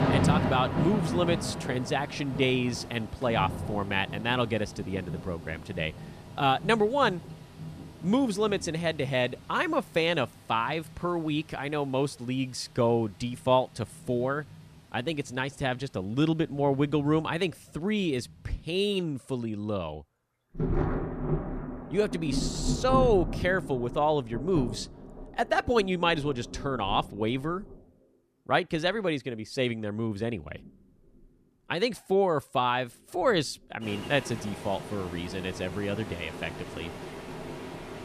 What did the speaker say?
and talk about moves, limits, transaction days, and playoff format, and that'll get us to the end of the program today. Uh number 1 moves limits in head to head. I'm a fan of 5 per week. I know most leagues go default to 4. I think it's nice to have just a little bit more wiggle room. I think 3 is painfully low. You have to be so careful with all of your moves. At that point you might as well just turn off waiver, right? Cuz everybody's going to be saving their moves anyway i think four or five four is i mean that's a default for a reason it's every other day effectively